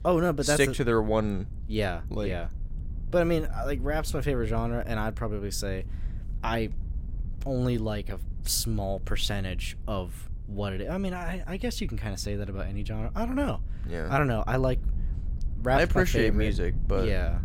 oh, no, but Stick that's a, to their one. Yeah. Like, yeah. But I mean, like rap's my favorite genre, and I'd probably say I only like a small percentage of what it is. I mean, I I guess you can kind of say that about any genre. I don't know. Yeah. I don't know. I like. I appreciate music, but Yeah,